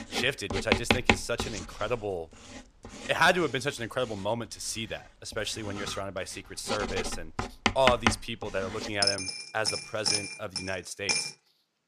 shifted, which I just think is such an incredible. It had to have been such an incredible moment to see that, especially when you're surrounded by Secret Service and all of these people that are looking at him as the president of the United States.